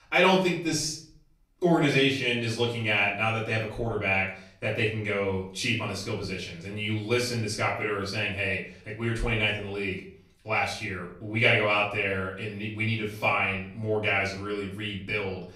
I don't think this Organization is looking at now that they have a quarterback that they can go cheap on the skill positions. And you listen to Scott Fedora saying, Hey, like we were 29th in the league last year, we got to go out there and we need to find more guys and really rebuild